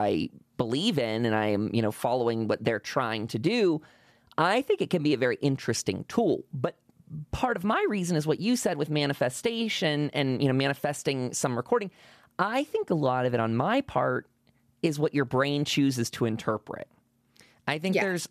I believe in and I am, you know, following what they're trying to do, I think it can be a very interesting tool. But part of my reason is what you said with manifestation and, you know, manifesting some recording. I think a lot of it on my part is what your brain chooses to interpret. I think yeah. there's